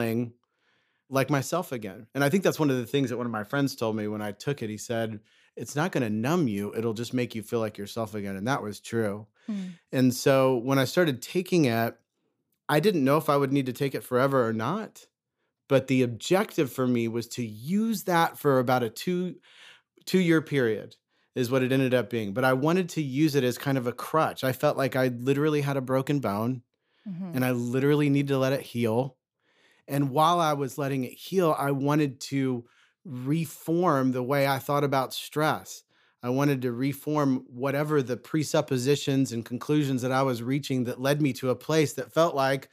like myself again. And I think that's one of the things that one of my friends told me when I took it. He said, It's not going to numb you, it'll just make you feel like yourself again. And that was true. Mm. And so when I started taking it, I didn't know if I would need to take it forever or not, but the objective for me was to use that for about a two, two year period, is what it ended up being. But I wanted to use it as kind of a crutch. I felt like I literally had a broken bone mm-hmm. and I literally needed to let it heal. And while I was letting it heal, I wanted to reform the way I thought about stress i wanted to reform whatever the presuppositions and conclusions that i was reaching that led me to a place that felt like